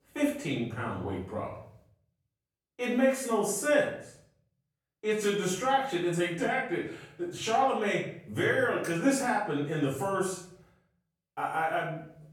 15 pound weight problem it makes no sense it's a distraction it's a tactic charlemagne very because this happened in the first i